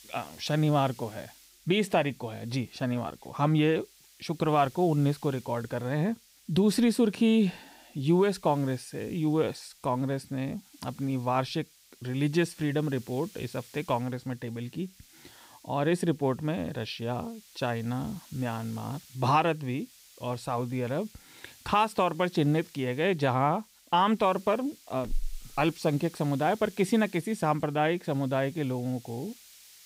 शनिवार को है बीस तारीख को है जी शनिवार को हम ये शुक्रवार को उन्नीस को रिकॉर्ड कर रहे हैं दूसरी सुर्खी यूएस कांग्रेस से यूएस कांग्रेस ने अपनी वार्षिक रिलीजियस फ्रीडम रिपोर्ट इस हफ्ते कांग्रेस में टेबल की और इस रिपोर्ट में रशिया चाइना म्यांमार भारत भी और सऊदी अरब खास तौर पर चिन्हित किए गए जहां आम तौर पर अल्पसंख्यक समुदाय पर किसी न किसी सांप्रदायिक समुदाय के लोगों को